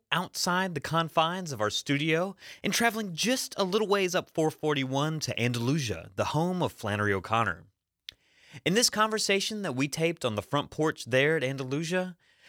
outside the confines of our studio and traveling just a little ways up 441 to Andalusia, the home of Flannery O'Connor. In this conversation that we taped on the front porch there at Andalusia,